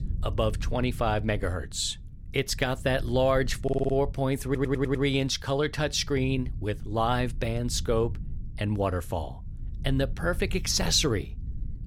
above 25 megahertz it's got that large 4.3 inch color touchscreen with live band scope and waterfall and the perfect accessory